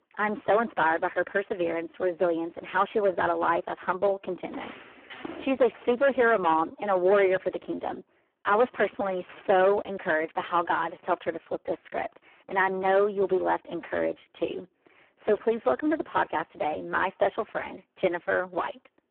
I am so inspired by her perseverance, resilience, and how she lives out a life of humble contentment. She's a superhero mom and a warrior for the kingdom. I was personally so encouraged by how God has helped her to flip this script. And I know you'll be left encouraged too. So please welcome to the podcast today, my special friend, Jennifer White.